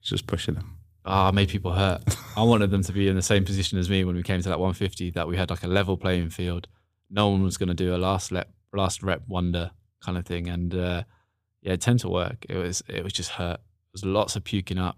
It's just pushing them. Oh, I made people hurt. I wanted them to be in the same position as me when we came to that 150. That we had like a level playing field. No one was going to do a last let, last rep wonder kind of thing. And uh, yeah, it tended to work. It was, it was just hurt. There was lots of puking up.